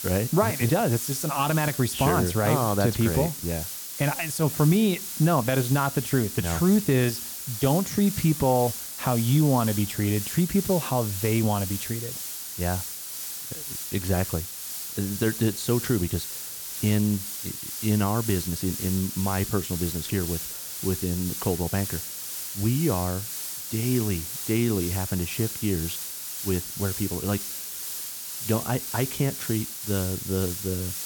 right? Right, it, it does. It's just an automatic response, sure. right? Oh, that's to people, great. yeah. And I, so, for me, no, that is not the truth. The no. truth is, don't treat people how you want to be treated. Treat people how they want to be treated. Yeah, exactly. It's so true because in in our business, in in my personal business here with within the Coldwell Banker, we are daily, daily having to shift gears with where people are like, don't, I, I can't treat the, the, the